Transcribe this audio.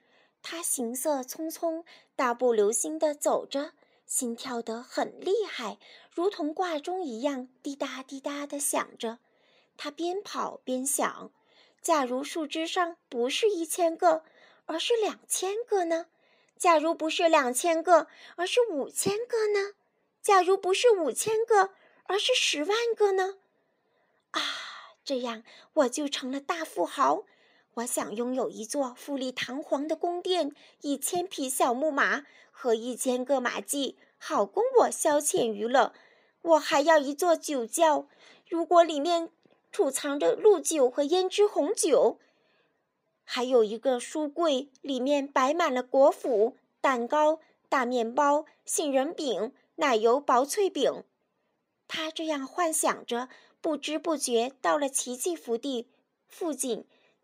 。他行色匆匆，大步流星地走着，心跳得很厉害，如同挂钟一样滴答滴答地响着。他边跑边想：假如树枝上不是一千个，而是两千个呢？假如不是两千个，而是五千个呢？假如不是五千个，而是十万个呢？啊，这样我就成了大富豪。我想拥有一座富丽堂皇的宫殿，一千匹小木马和一千个马迹，好供我消遣娱乐。我还要一座酒窖，如果里面储藏着鹿酒和胭脂红酒，还有一个书柜，里面摆满了果脯、蛋糕、大面包、杏仁饼。奶油薄脆饼，他这样幻想着，不知不觉到了奇迹福地附近